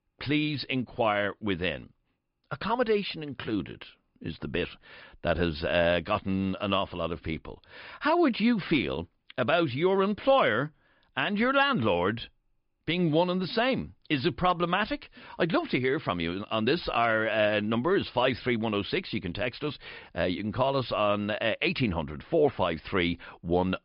please inquire within. Accommodation included is the bit that has uh, gotten an awful lot of people. How would you feel about your employer and your landlord? Being one and the same. Is it problematic? I'd love to hear from you on this. Our uh, number is 53106. You can text us. Uh, you can call us on uh, 1800 453